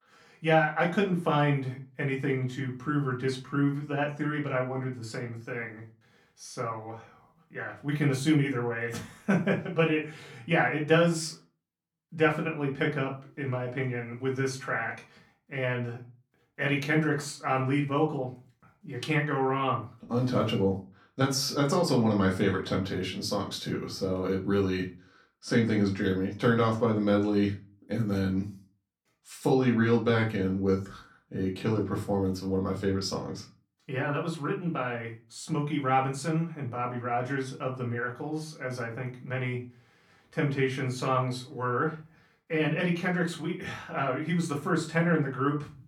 Yeah, I couldn't find anything to prove or disprove that theory, but I wondered the same thing. So yeah, we can assume either way. but it, yeah, it does definitely pick up, in my opinion, with this track and Eddie Kendricks on lead vocal you can't go wrong untouchable that's that's also one of my favorite temptation songs too so it really same thing as jeremy turned off by the medley and then fully reeled back in with a killer performance of one of my favorite songs yeah that was written by smokey robinson and bobby rogers of the miracles as i think many temptation songs were and eddie kendricks We uh, he was the first tenor in the group